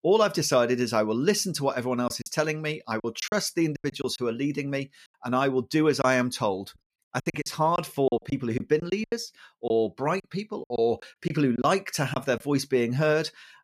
all I've decided is I will listen to what everyone else is telling me, I will trust the individuals who are leading me, and I will do as I am told. I think it's hard for people who've been leaders or bright people or people who like to have their voice being heard.